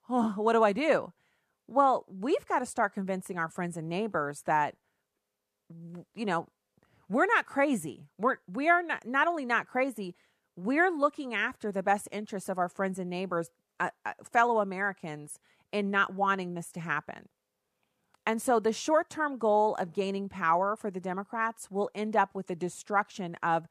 oh, what do I do? Well, we've got to start convincing our friends and neighbors that, you know, we're not crazy. We're we are not, not only not crazy. We're looking after the best interests of our friends and neighbors, uh, uh, fellow Americans, and not wanting this to happen and so the short-term goal of gaining power for the democrats will end up with the destruction of